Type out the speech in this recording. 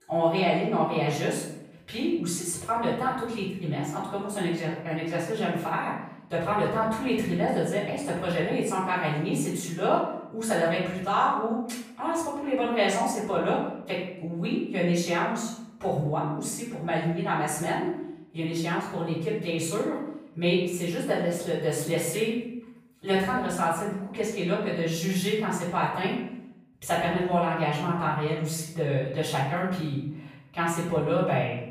On réaligne, on réajuste. Puis aussi, tu prends le temps à tous les trimestres. En tout cas, moi, c'est un, exer- un exercice que j'aime faire de prendre le temps tous les trimestres de dire Hey, ce projet-là, il est-il encore aligné? C'est-tu là? Ou ça devrait être plus tard? Ou Ah, c'est pas pour les bonnes raisons, c'est pas là? Fait que oui, il y a une échéance. Pour moi aussi pour m'aligner dans ma semaine il y a une échéance pour l'équipe bien sûr mais c'est juste de, laisser, de se laisser le train de ressentir beaucoup qu'est-ce qui est là que de juger quand c'est pas atteint puis ça permet de voir l'engagement en temps réel aussi de, de chacun puis quand c'est pas là ben